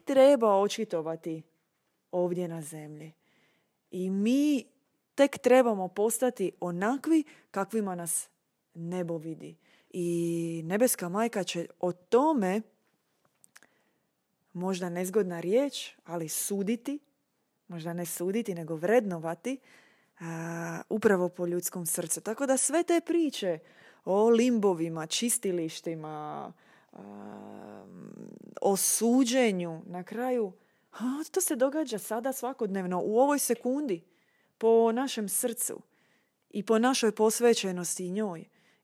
treba očitovati ovdje na zemlji. I mi tek trebamo postati onakvi kakvima nas nebo vidi i nebeska majka će o tome možda nezgodna riječ ali suditi možda ne suditi nego vrednovati a, upravo po ljudskom srcu tako da sve te priče o limbovima čistilištima a, o suđenju na kraju a, to se događa sada svakodnevno u ovoj sekundi po našem srcu i po našoj posvećenosti njoj